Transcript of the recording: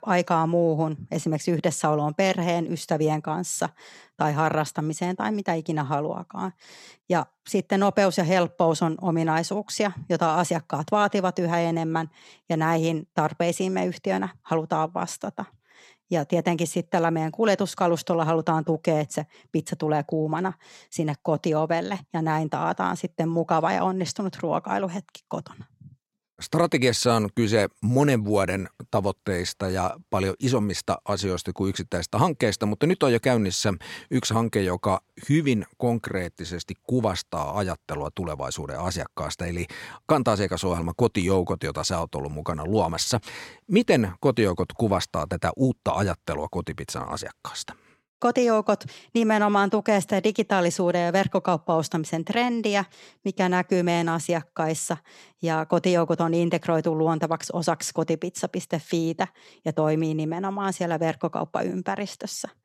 aikaa muuhun, esimerkiksi yhdessäoloon perheen, ystävien kanssa tai harrastamiseen tai mitä ikinä haluakaan. Ja sitten nopeus ja helppous on ominaisuuksia, joita asiakkaat vaativat yhä enemmän, ja näihin tarpeisiimme yhtiönä halutaan vastata. Ja tietenkin sitten tällä meidän kuljetuskalustolla halutaan tukea, että se pizza tulee kuumana sinne kotiovelle ja näin taataan sitten mukava ja onnistunut ruokailuhetki kotona. Strategiassa on kyse monen vuoden tavoitteista ja paljon isommista asioista kuin yksittäistä hankkeista, mutta nyt on jo käynnissä yksi hanke, joka hyvin konkreettisesti kuvastaa ajattelua tulevaisuuden asiakkaasta, eli kanta-asiakasohjelma Kotijoukot, jota sä oot ollut mukana luomassa. Miten Kotijoukot kuvastaa tätä uutta ajattelua Kotipizzan asiakkaasta? Kotijoukot nimenomaan tukevat sitä digitaalisuuden ja verkkokauppaustamisen trendiä, mikä näkyy meidän asiakkaissa. Ja kotijoukot on integroitu luontavaksi osaksi kotipizza.fiitä ja toimii nimenomaan siellä verkkokauppaympäristössä.